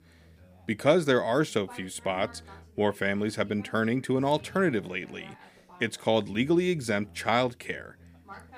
Because there are so few spots, more families have been turning to an alternative lately. It's called legally exempt child care.